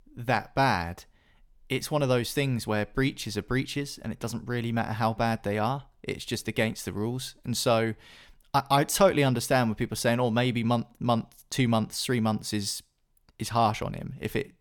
that bad, it's one of those things where breaches are breaches and it doesn't really matter how bad they are. It's just against the rules. And so I, I totally understand what people are saying, oh maybe month month, two months, three months is is harsh on him if it